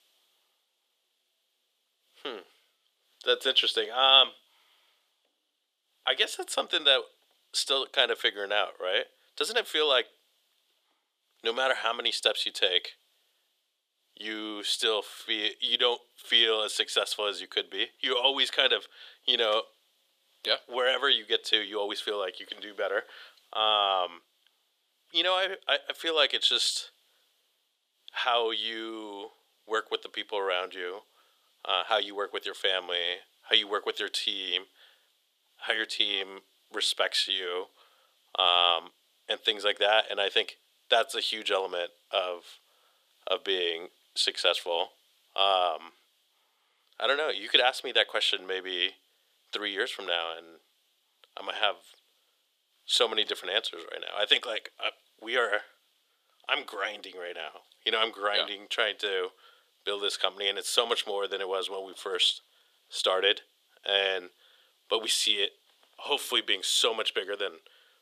that's interesting um, i guess that's something that still kind of figuring out right doesn't it feel like no matter how many steps you take you still feel you don't feel as successful as you could be you always kind of you know yeah. wherever you get to you always feel like you can do better um, you know I i feel like it's just how you work with the people around you uh, how you work with your family, how you work with your team, how your team respects you, um, and things like that. And I think that's a huge element of of being successful. Um, I don't know. You could ask me that question maybe three years from now, and I might have so many different answers right now. I think, like, uh, we are, I'm grinding right now. You know, I'm grinding, yeah. trying to build this company and it's so much more than it was when we first started and but we see it hopefully being so much bigger than